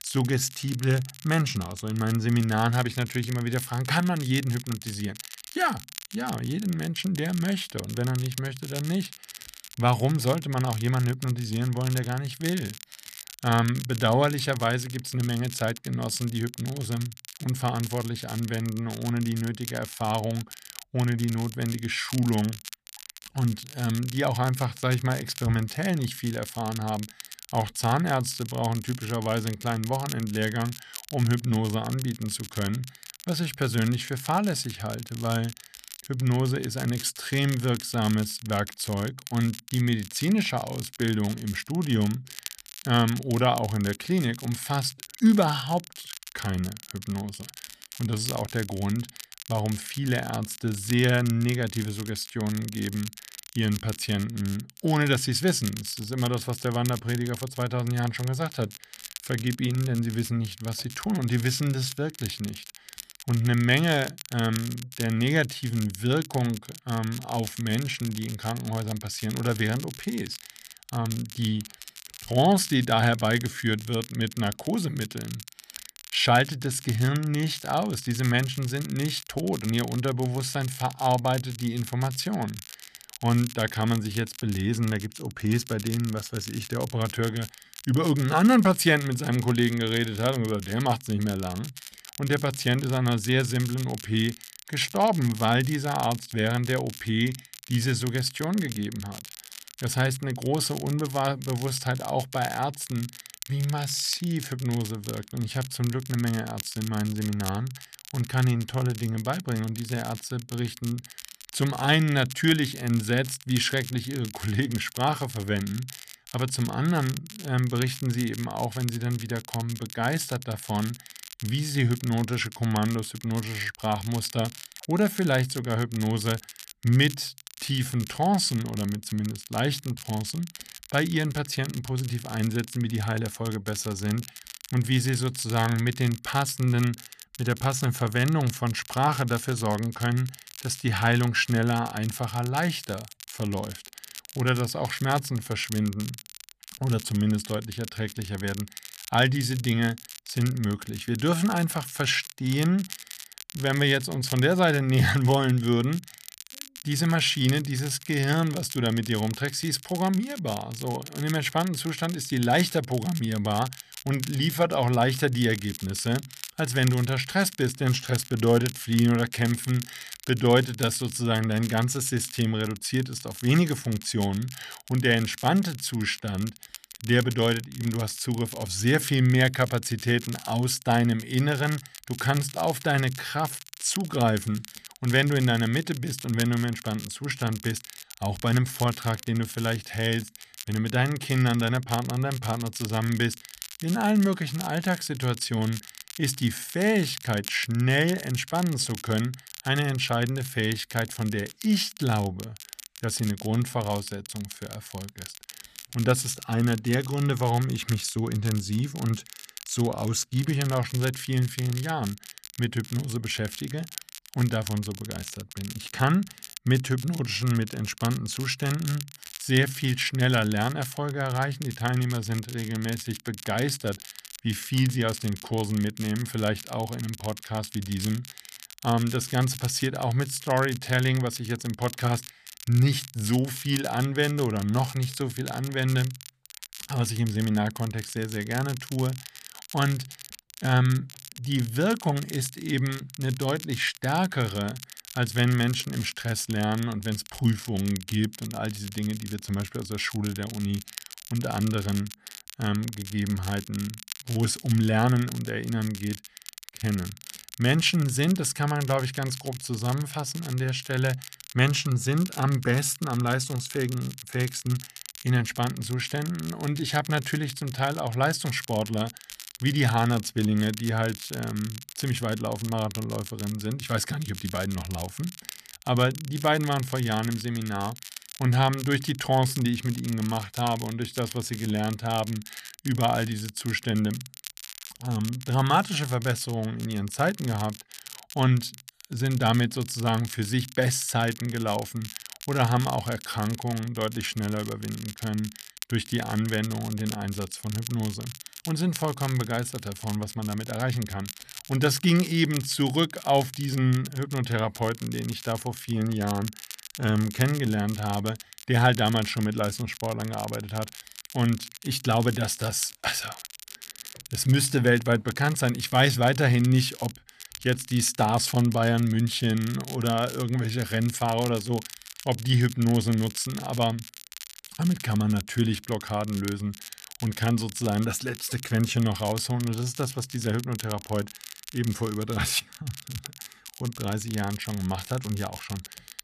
suggestible Menschen aus. Und in meinen Seminaren habe ich natürlich immer wieder Fragen, kann man jeden hypnotisieren? Ja, ja, jeden Menschen, der möchte. Und wenn er nicht möchte, dann nicht. Warum sollte man auch jemanden hypnotisieren wollen, der gar nicht will? Ähm, bedauerlicherweise gibt es eine Menge Zeitgenossen, die Hypnose unverantwortlich anwenden, ohne die nötige Erfahrung, ohne die notwendige Schulung und ähm, die auch einfach, sag ich mal, experimentell nicht viel erfahren haben. Auch Zahnärzte brauchen typischerweise einen kleinen Wochenendlehrgang, um Hypnose anbieten zu können, was ich persönlich für fahrlässig halte, weil Hypnose ist ein extrem wirksames Werkzeug und die medizinische Ausbildung im Studium ähm, oder auch in der Klinik umfasst überhaupt keine Hypnose. Und das ist auch der Grund, warum viele Ärzte sehr negative Suggestionen geben ihren Patienten, ohne dass sie es wissen. Es ist immer das, was der Wanderprediger vor 2000 Jahren schon gesagt hat. Vergib ihnen, denn sie wissen nicht, was sie tun. Und die wissen das wirklich nicht. Und eine Menge ähm, der negativen Wirkung ähm, auf Menschen, die in Krankenhäusern passieren oder während OPs, ähm, die Trance, die daher beigeführt wird mit Narkosemitteln, Schaltet das Gehirn nicht aus. Diese Menschen sind nicht tot und ihr Unterbewusstsein verarbeitet die Informationen. Und da kann man sich jetzt belesen. Da gibt es OPs, bei denen, was weiß ich, der Operateur über irgendeinen anderen Patienten mit seinem Kollegen geredet hat und gesagt, der macht es nicht mehr lang. Und der Patient ist einer sehr simplen OP gestorben, weil dieser Arzt während der OP diese Suggestion gegeben hat. Das heißt, eine große Unbewusstheit auch bei Ärzten. Wie massiv Hypnose wirkt. Und ich habe zum Glück eine Menge Ärzte in meinen Seminaren und kann ihnen tolle Dinge beibringen. Und diese Ärzte berichten zum einen natürlich entsetzt, wie schrecklich ihre Kollegen Sprache verwenden, aber zum anderen äh, berichten sie eben auch, wenn sie dann wieder kommen, begeistert davon, wie sie hypnotische Kommandos, hypnotische Sprachmuster oder vielleicht sogar Hypnose mit tiefen Trancen oder mit zumindest leichten Trancen bei ihren Patienten positiv einsetzen, wie die Heilerfolge besser sind und wie sie sozusagen mit, den passenden, mit der passenden Verwendung von Sprache dafür sorgen können, dass die Heilung schneller, einfacher, leichter verläuft oder dass auch Schmerzen verschwinden oder zumindest deutlich erträglicher werden. All diese Dinge sind möglich. Wir dürfen einfach verstehen, wenn wir jetzt uns von der Seite nähern wollen würden, diese Maschine, dieses Gehirn, was du da mit dir rumträgst, sie ist programmierbar. So und im entspannten Zustand ist die leichter programmierbar und liefert auch leichter die Ergebnisse, als wenn du unter Stress bist. Denn Stress bedeutet fliehen oder kämpfen, bedeutet, dass sozusagen dein ganzes System reduziert ist auf wenige Funktionen. Und der entspannte Zustand, der bedeutet eben, du hast Zugriff auf sehr viel mehr Kapazitäten aus deinem Inneren. Du kannst auf deine Kraft zugreifen. Und wenn du in deiner Mitte bist und wenn du im entspannten Zustand bist, auch bei einem Vortrag, den du vielleicht hältst, wenn du mit deinen Kindern, deiner Partnerin, deinem Partner zusammen bist, in allen möglichen Alltagssituationen ist die Fähigkeit, schnell entspannen zu können, eine entscheidende Fähigkeit, von der ich glaube, dass sie eine Grundvoraussetzung für Erfolg ist. Und das ist einer der Gründe, warum ich mich so intensiv und so ausgiebig und auch schon seit vielen, vielen Jahren mit Hypnose beschäftige und davon so begeistert bin. Ich kann mit hypnotischen, mit entspannten Zuständen sehr viel schneller Lernerfolge erreichen. Die Teilnehmer sind regelmäßig begeistert, wie viel sie aus den Kursen mitnehmen, vielleicht auch in einem Podcast wie diesem. Ähm, das Ganze passiert auch mit Storytelling, was ich jetzt im Podcast nicht so viel anwende oder noch nicht so viel anwende, was ich im Seminarkontext sehr sehr gerne tue und ähm, die Wirkung ist eben eine deutlich stärkere, als wenn Menschen im Stress lernen und wenn es Prüfungen gibt und all diese Dinge, die wir zum Beispiel aus der Schule, der Uni und anderen ähm, Gegebenheiten, wo es um Lernen und Erinnern geht, kennen. Menschen sind, das kann man, glaube ich, ganz grob zusammenfassen an der Stelle, Menschen sind am besten, am leistungsfähigsten in entspannten Zuständen. Und ich habe natürlich zum Teil auch Leistungssportler. Wie die Haner-Zwillinge, die halt ähm, ziemlich weit laufend Marathonläuferinnen sind. Ich weiß gar nicht, ob die beiden noch laufen, aber die beiden waren vor Jahren im Seminar und haben durch die Trancen, die ich mit ihnen gemacht habe und durch das, was sie gelernt haben über all diese Zustände, ähm, dramatische Verbesserungen in ihren Zeiten gehabt und sind damit sozusagen für sich Bestzeiten gelaufen oder haben auch Erkrankungen deutlich schneller überwinden können. Durch die Anwendung und den Einsatz von Hypnose und sind vollkommen begeistert davon, was man damit erreichen kann. Und das ging eben zurück auf diesen Hypnotherapeuten, den ich da vor vielen Jahren ähm, kennengelernt habe, der halt damals schon mit Leistungssportlern gearbeitet hat. Und ich glaube, dass das, also, es müsste weltweit bekannt sein. Ich weiß weiterhin nicht, ob jetzt die Stars von Bayern München oder irgendwelche Rennfahrer oder so, ob die Hypnose nutzen, aber. Damit kann man natürlich Blockaden lösen und kann sozusagen das letzte Quäntchen noch rausholen. Und das ist das, was dieser Hypnotherapeut eben vor über 30 Jahren, rund 30 Jahren schon gemacht hat und ja auch schon